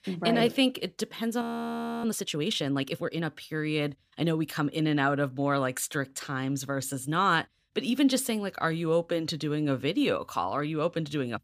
and i think it depends on the situation like if we're in a period i know we come in and out of more like strict times versus not but even just saying like are you open to doing a video call are you open to doing a